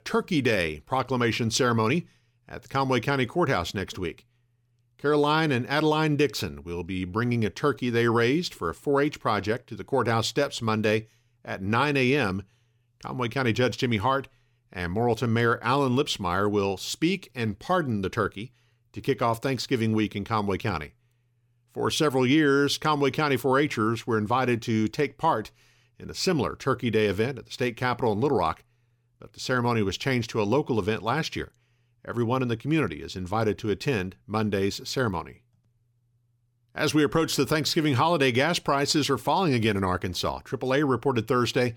Turkey Day proclamation ceremony at the Conway County Courthouse next week. Caroline and Adeline Dixon will be bringing a turkey they raised for a 4-H project to the courthouse steps Monday at 9 a.m. Conway County Judge Jimmy Hart and Morrillton Mayor Alan Lipsmeyer will speak and pardon the turkey to kick off Thanksgiving week in Conway County. For several years, Conway County 4-Hers were invited to take part in a similar Turkey Day event at the State Capitol in Little Rock, but the ceremony was changed to a local event last year everyone in the community is invited to attend monday's ceremony. as we approach the thanksgiving holiday gas prices are falling again in arkansas aaa reported thursday